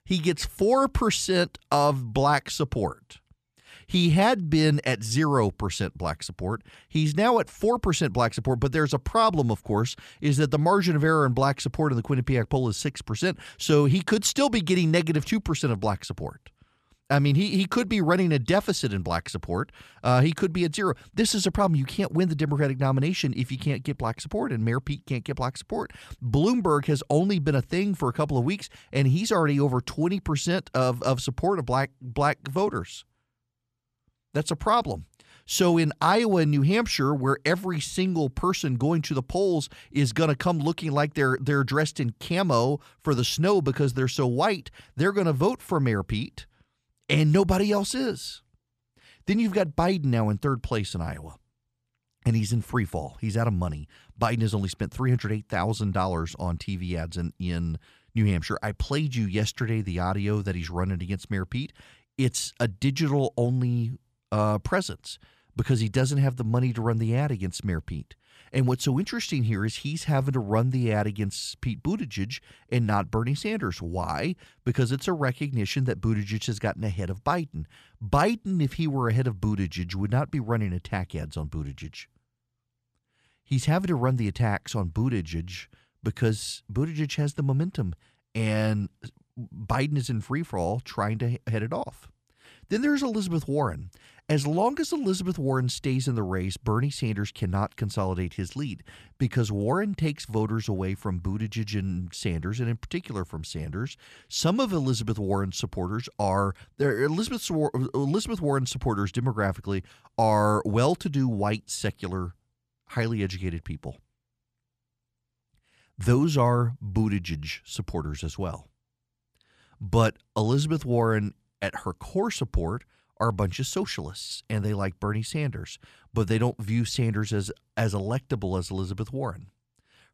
He gets 4% of black support. He had been at 0% black support. He's now at 4% black support. But there's a problem, of course, is that the margin of error in black support in the Quinnipiac poll is 6%. So he could still be getting negative 2% of black support. I mean, he, he could be running a deficit in black support. Uh, he could be at zero. This is a problem. You can't win the Democratic nomination if you can't get black support. And Mayor Pete can't get black support. Bloomberg has only been a thing for a couple of weeks, and he's already over twenty percent of of support of black black voters. That's a problem. So in Iowa and New Hampshire, where every single person going to the polls is going to come looking like they're they're dressed in camo for the snow because they're so white, they're going to vote for Mayor Pete. And nobody else is. Then you've got Biden now in third place in Iowa, and he's in free fall. He's out of money. Biden has only spent $308,000 on TV ads in, in New Hampshire. I played you yesterday the audio that he's running against Mayor Pete. It's a digital only uh, presence. Because he doesn't have the money to run the ad against Mayor Pete. And what's so interesting here is he's having to run the ad against Pete Buttigieg and not Bernie Sanders. Why? Because it's a recognition that Buttigieg has gotten ahead of Biden. Biden, if he were ahead of Buttigieg, would not be running attack ads on Buttigieg. He's having to run the attacks on Buttigieg because Buttigieg has the momentum and Biden is in free for all trying to head it off. Then there's Elizabeth Warren. As long as Elizabeth Warren stays in the race, Bernie Sanders cannot consolidate his lead because Warren takes voters away from Buttigieg and Sanders, and in particular from Sanders. Some of Elizabeth Warren's supporters are Elizabeth, Elizabeth Warren's supporters demographically are well-to-do white secular, highly educated people. Those are Buttigieg supporters as well. But Elizabeth Warren. At her core support, are a bunch of socialists and they like Bernie Sanders, but they don't view Sanders as, as electable as Elizabeth Warren.